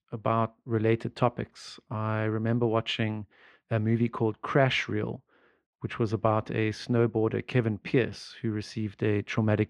about related topics. I remember watching a movie called Crash Reel, which was about a snowboarder, Kevin Pierce, who received a